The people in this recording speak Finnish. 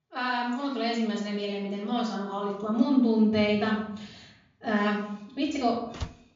Ää, mulla tulee ensimmäisenä mieleen, miten mä oon saanut hallittua mun tunteita. Ää, vitsi, kun